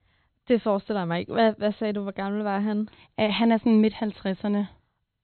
Det forestiller jeg mig ikke. Hvad sagde du, hvor gammel var han? Æh, han er sådan midt 50'erne.